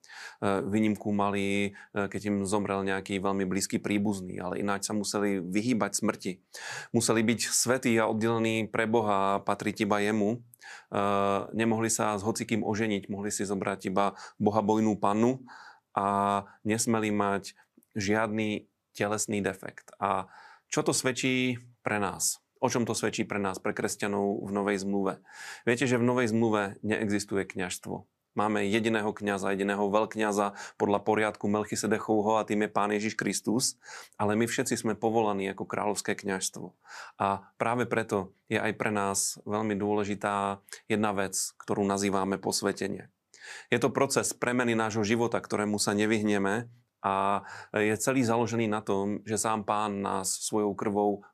Výnimku mali, keď im zomrel nejaký veľmi blízky príbuzný, ale ináč sa museli vyhýbať smrti. Museli byť svetí a oddelení pre Boha a patriť iba jemu. Nemohli sa s hocikým oženiť, mohli si zobrať iba Boha bojnú pannu a nesmeli mať žiadny telesný defekt. A čo to svedčí pre nás? O čom to svedčí pre nás, pre kresťanov v Novej zmluve? Viete, že v Novej zmluve neexistuje kniažstvo. Máme jediného kniaza, jediného veľkňaza podľa poriadku Melchisedechovho a tým je Pán Ježiš Kristus, ale my všetci sme povolaní ako kráľovské kniažstvo. A práve preto je aj pre nás veľmi dôležitá jedna vec, ktorú nazývame posvetenie. Je to proces premeny nášho života, ktorému sa nevyhneme, a je celý založený na tom, že sám Pán nás svojou krvou